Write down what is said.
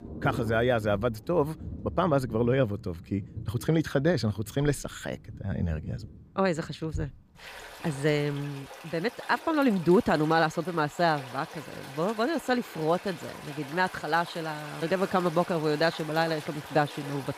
ככה זה היה, זה עבד טוב, בפעם הבאה זה כבר לא יעבוד טוב, כי אנחנו צריכים להתחדש, אנחנו צריכים לשחק את האנרגיה הזאת. אוי, איזה חשוב זה. אז um, באמת, אף פעם לא לימדו אותנו מה לעשות במעשה אהבה כזה. בואו בוא ננסה לפרוט את זה. נגיד, מההתחלה של ה... הגבר קם בבוקר והוא יודע שבלילה יש לו מפגש עם